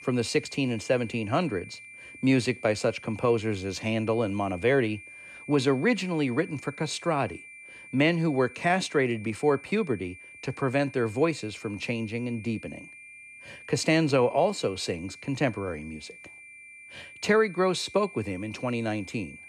from the 16 and 1700s, music by such composers as Handel and Monteverdi. Was originally written for castrati, men who were castrated before puberty to prevent their voices from changing and deepening. Costanzo also sings contemporary music. Terry Gross spoke with him in 2019.